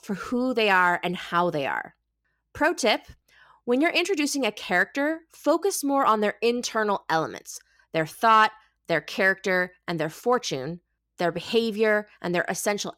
for who they are and how they are. Pro tip when you're introducing a character, focus more on their internal elements, their thought, their character, and their fortune, their behavior, and their essential